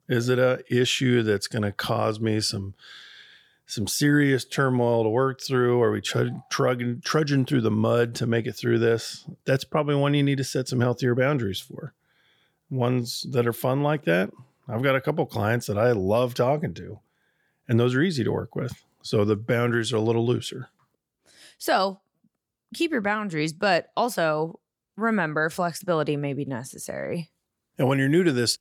Is it an issue that's going to cause me some some serious turmoil to work through? Are we trudging, trudging through the mud to make it through this? That's probably one you need to set some healthier boundaries for. Ones that are fun like that, I've got a couple clients that I love talking to, and those are easy to work with. So the boundaries are a little looser. So keep your boundaries, but also remember flexibility may be necessary. And when you're new to this,